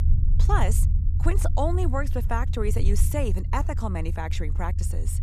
Plus, Quince only works with factories that use safe and ethical manufacturing practices.